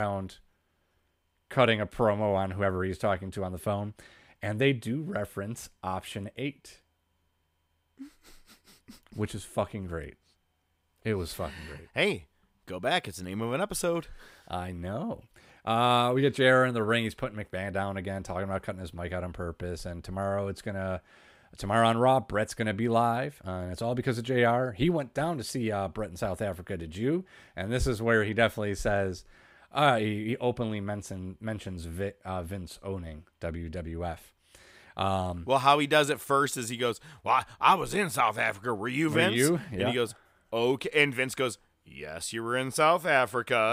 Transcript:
cutting a promo on whoever he's talking to on the phone, and they do reference Option Eight, which is fucking great. It was fucking great. Hey, go back. It's the name of an episode. I know. Uh We get Jair in the ring. He's putting McMahon down again. Talking about cutting his mic out on purpose. And tomorrow it's gonna. Tomorrow on Raw, Brett's going to be live. Uh, and It's all because of JR. He went down to see uh, Brett in South Africa, did you? And this is where he definitely says uh, he, he openly mention, mentions Vi, uh, Vince owning WWF. Um, well, how he does it first is he goes, Well, I, I was in South Africa. Were you, Vince? And, you? Yeah. and he goes, Okay. And Vince goes, Yes, you were in South Africa.